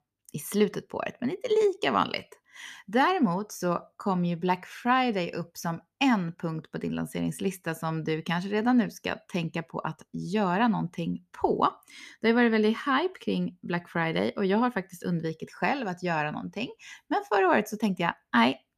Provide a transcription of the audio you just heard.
i slutet på året, men inte lika vanligt. Däremot så kommer ju Black Friday upp som en punkt på din lanseringslista som du kanske redan nu ska tänka på att göra någonting på. Det har varit väldigt hype kring Black Friday och jag har faktiskt undvikit själv att göra någonting. Men förra året så tänkte jag, nej,